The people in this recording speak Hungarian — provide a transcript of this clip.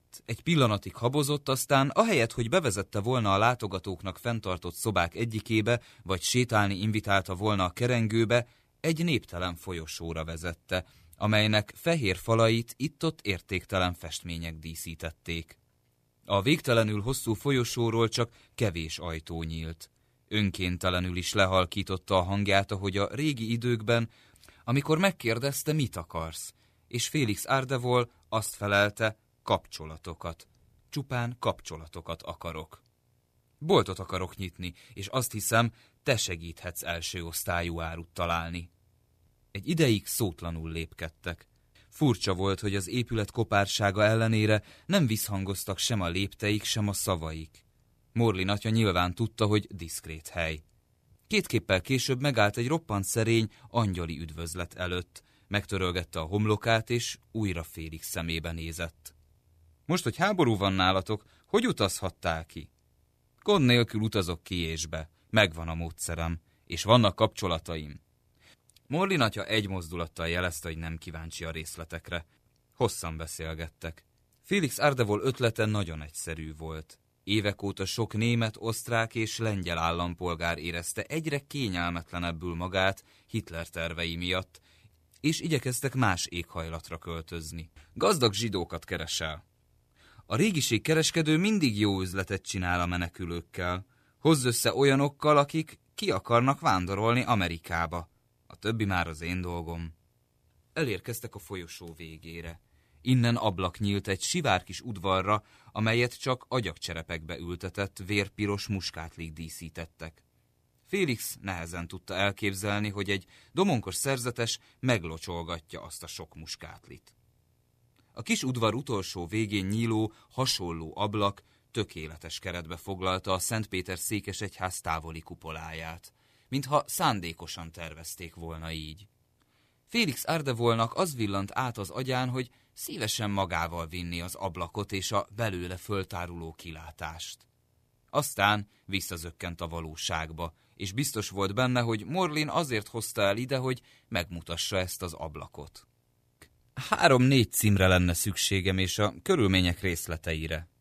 egy pillanatig habozott, aztán, ahelyett, hogy bevezette volna a látogatóknak fenntartott szobák egyikébe, vagy sétálni invitálta volna a kerengőbe, egy néptelen folyosóra vezette, amelynek fehér falait ittott értéktelen festmények díszítették. A végtelenül hosszú folyosóról csak kevés ajtó nyílt. Önkéntelenül is lehalkította a hangját, ahogy a régi időkben, amikor megkérdezte, mit akarsz, és Félix Árdevol azt felelte, kapcsolatokat. Csupán kapcsolatokat akarok. Boltot akarok nyitni, és azt hiszem, te segíthetsz első osztályú árut találni. Egy ideig szótlanul lépkedtek. Furcsa volt, hogy az épület kopársága ellenére nem visszhangoztak sem a lépteik, sem a szavaik. Morlin atya nyilván tudta, hogy diszkrét hely. Két képpel később megállt egy roppant szerény, angyali üdvözlet előtt. Megtörölgette a homlokát, és újra Félix szemébe nézett. Most, hogy háború van nálatok, hogy utazhattál ki? Gond nélkül utazok ki és be. Megvan a módszerem. És vannak kapcsolataim. Morlin atya egy mozdulattal jelezte, hogy nem kíváncsi a részletekre. Hosszan beszélgettek. Félix Árdevol ötlete nagyon egyszerű volt. Évek óta sok német, osztrák és lengyel állampolgár érezte egyre kényelmetlenebbül magát Hitler tervei miatt, és igyekeztek más éghajlatra költözni. Gazdag zsidókat keresel. A régiség kereskedő mindig jó üzletet csinál a menekülőkkel. Hozz össze olyanokkal, akik ki akarnak vándorolni Amerikába. A többi már az én dolgom. Elérkeztek a folyosó végére. Innen ablak nyílt egy sivár kis udvarra, amelyet csak agyakcserepekbe ültetett, vérpiros muskátlik díszítettek. Félix nehezen tudta elképzelni, hogy egy domonkos szerzetes meglocsolgatja azt a sok muskátlit. A kis udvar utolsó végén nyíló, hasonló ablak tökéletes keretbe foglalta a Szent Péter székesegyház távoli kupoláját, mintha szándékosan tervezték volna így. Félix Ardevolnak az villant át az agyán, hogy szívesen magával vinni az ablakot és a belőle föltáruló kilátást. Aztán visszazökkent a valóságba, és biztos volt benne, hogy Morlin azért hozta el ide, hogy megmutassa ezt az ablakot. Három-négy címre lenne szükségem, és a körülmények részleteire.